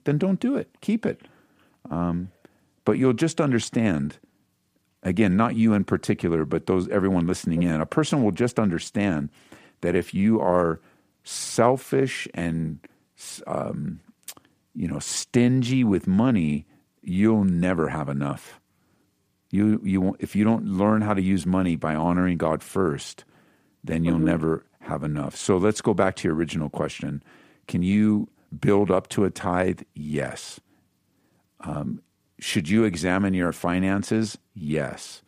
then don't do it keep it um, but you'll just understand again not you in particular but those everyone listening in a person will just understand that if you are selfish and um, you know, stingy with money, you'll never have enough. You you won't, if you don't learn how to use money by honoring God first, then you'll mm-hmm. never have enough. So let's go back to your original question: Can you build up to a tithe? Yes. Um, should you examine your finances? Yes.